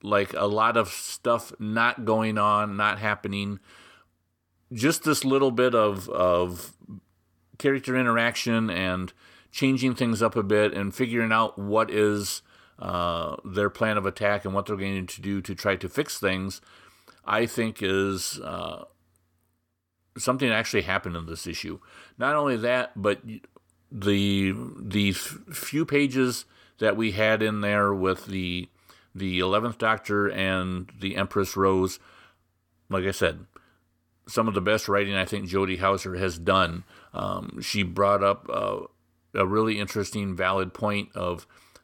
like a lot of stuff not going on, not happening. Just this little bit of of character interaction and changing things up a bit, and figuring out what is uh, their plan of attack and what they're going to do to try to fix things. I think is uh, something that actually happened in this issue. Not only that, but the the f- few pages that we had in there with the The Eleventh Doctor and the Empress Rose, like I said, some of the best writing I think Jodie Hauser has done. Um, She brought up a a really interesting, valid point of